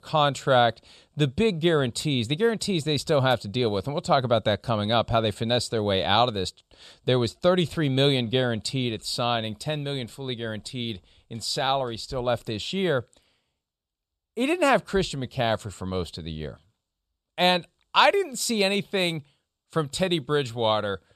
contract, the big guarantees, the guarantees they still have to deal with. And we'll talk about that coming up how they finessed their way out of this. There was $33 million guaranteed at signing, $10 million fully guaranteed in salary still left this year. He didn't have Christian McCaffrey for most of the year. And I didn't see anything from Teddy Bridgewater